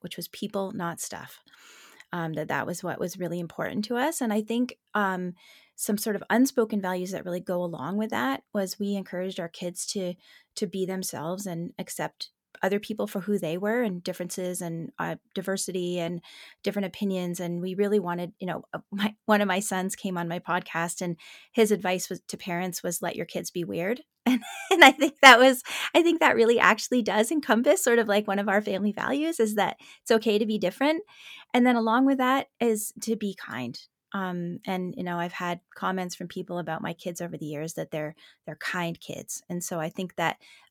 which was people not stuff um, that that was what was really important to us and i think um, some sort of unspoken values that really go along with that was we encouraged our kids to to be themselves and accept other people for who they were and differences and uh, diversity and different opinions and we really wanted you know my, one of my sons came on my podcast and his advice was to parents was let your kids be weird and, and I think that was I think that really actually does encompass sort of like one of our family values is that it's okay to be different and then along with that is to be kind. Um, and you know I've had comments from people about my kids over the years that they're they're kind kids, and so I think that